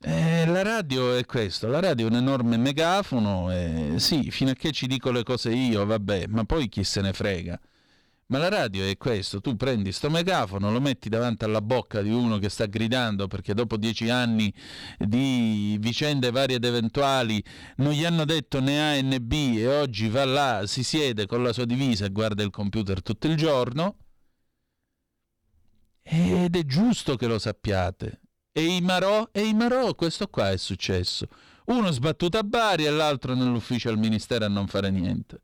E la radio è questo, la radio è un enorme megafono, e sì, fino a che ci dico le cose io, vabbè, ma poi chi se ne frega. Ma la radio è questo, tu prendi sto megafono, lo metti davanti alla bocca di uno che sta gridando perché dopo dieci anni di vicende varie ed eventuali non gli hanno detto né A né B e oggi va là, si siede con la sua divisa e guarda il computer tutto il giorno. Ed è giusto che lo sappiate. E i Marò, e i Marò, questo qua è successo: uno sbattuto a Bari e l'altro nell'ufficio al ministero a non fare niente.